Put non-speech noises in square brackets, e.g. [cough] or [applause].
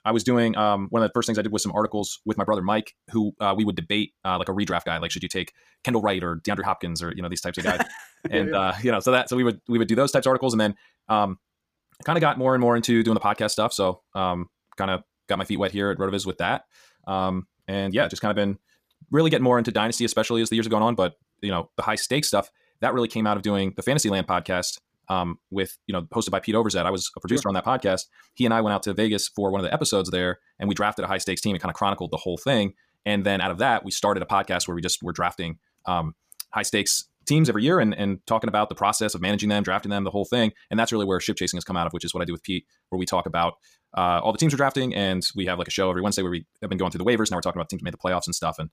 I was doing um, one of the first things I did was some articles with my brother Mike, who uh, we would debate uh, like a redraft guy, like should you take Kendall Wright or DeAndre Hopkins or, you know, these types of guys. [laughs] and [laughs] yeah, yeah. Uh, you know, so that so we would we would do those types of articles and then um kind of got more and more into doing the podcast stuff, so um, kinda got my feet wet here at Rotaviz with that. Um, and yeah, just kind of been really getting more into Dynasty, especially as the years have gone on. But, you know, the high stakes stuff that really came out of doing the Fantasyland podcast um, with, you know, hosted by Pete Overzet. I was a producer sure. on that podcast. He and I went out to Vegas for one of the episodes there and we drafted a high stakes team and kind of chronicled the whole thing. And then out of that, we started a podcast where we just were drafting, um, high stakes teams every year and, and talking about the process of managing them, drafting them, the whole thing. And that's really where Ship Chasing has come out of, which is what I do with Pete, where we talk about uh, all the teams we're drafting and we have like a show every Wednesday where we have been going through the waivers. Now we're talking about the teams that made the playoffs and stuff. And